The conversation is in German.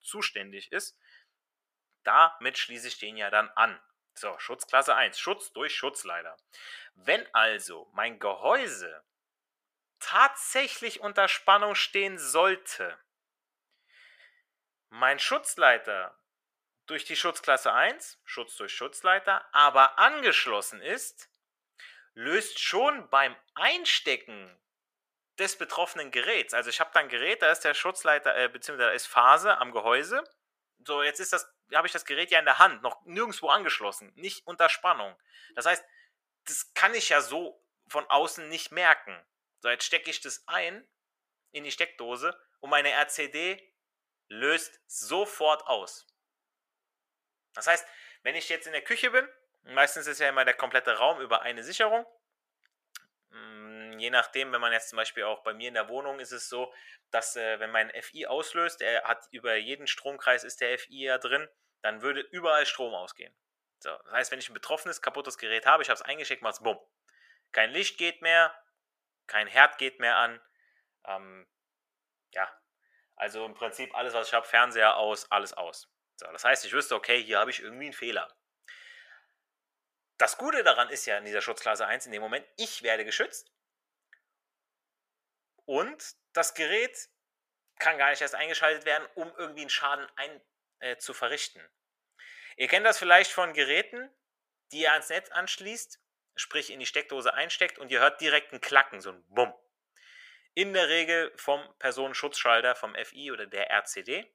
zuständig ist. Damit schließe ich den ja dann an. So, Schutzklasse 1, Schutz durch Schutzleiter. Wenn also mein Gehäuse tatsächlich unter Spannung stehen sollte, mein Schutzleiter durch die Schutzklasse 1, Schutz durch Schutzleiter, aber angeschlossen ist, löst schon beim Einstecken des betroffenen Geräts. Also ich habe dann ein Gerät, da ist der Schutzleiter, äh, beziehungsweise da ist Phase am Gehäuse. So, jetzt habe ich das Gerät ja in der Hand, noch nirgendwo angeschlossen, nicht unter Spannung. Das heißt, das kann ich ja so von außen nicht merken. So, jetzt stecke ich das ein in die Steckdose, um meine RCD... Löst sofort aus. Das heißt, wenn ich jetzt in der Küche bin, meistens ist ja immer der komplette Raum über eine Sicherung. Hm, je nachdem, wenn man jetzt zum Beispiel auch bei mir in der Wohnung ist, ist es so, dass äh, wenn mein FI auslöst, er hat über jeden Stromkreis ist der FI ja drin, dann würde überall Strom ausgehen. So, das heißt, wenn ich ein betroffenes, kaputtes Gerät habe, ich habe es eingeschickt, macht bumm. Kein Licht geht mehr, kein Herd geht mehr an. Ähm, ja, also im Prinzip alles, was ich habe, Fernseher aus, alles aus. So, das heißt, ich wüsste, okay, hier habe ich irgendwie einen Fehler. Das Gute daran ist ja in dieser Schutzklasse 1 in dem Moment, ich werde geschützt und das Gerät kann gar nicht erst eingeschaltet werden, um irgendwie einen Schaden ein, äh, zu verrichten. Ihr kennt das vielleicht von Geräten, die ihr ans Netz anschließt, sprich in die Steckdose einsteckt und ihr hört direkt einen Klacken, so ein Bumm in der Regel vom Personenschutzschalter vom FI oder der RCD